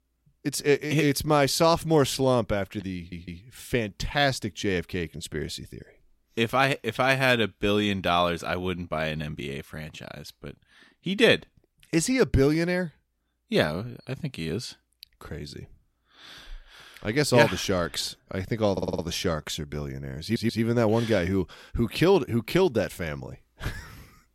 it's it, it's my sophomore slump after the fantastic JFK conspiracy theory. If I if I had a billion dollars, I wouldn't buy an NBA franchise, but he did. Is he a billionaire? Yeah, I think he is. Crazy. I guess all yeah. the sharks, I think all the sharks are billionaires, even that one guy who, who killed who killed that family